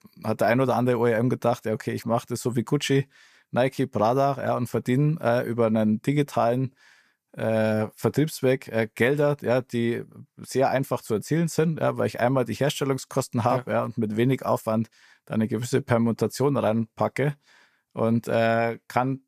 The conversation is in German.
hat der ein oder andere OEM gedacht, okay, ich mache das so wie Gucci, Nike, Prada er und verdiene über einen digitalen. Äh, Vertriebsweg äh, Gelder, ja, die sehr einfach zu erzielen sind, ja, weil ich einmal die Herstellungskosten habe ja. ja, und mit wenig Aufwand dann eine gewisse Permutation reinpacke. Und äh, kann